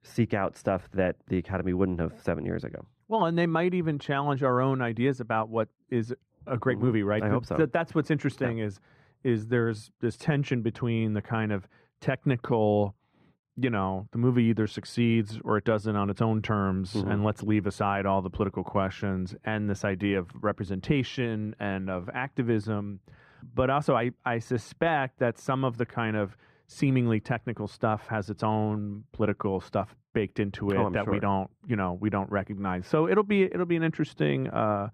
seek out stuff that the academy wouldn't have seven years ago well and they might even challenge our own ideas about what is a great movie, right? I hope so. That's what's interesting yeah. is, is there's this tension between the kind of technical, you know, the movie either succeeds or it doesn't on its own terms. Mm-hmm. And let's leave aside all the political questions and this idea of representation and of activism. But also, I I suspect that some of the kind of seemingly technical stuff has its own political stuff baked into it oh, that sure. we don't, you know, we don't recognize. So it'll be it'll be an interesting. uh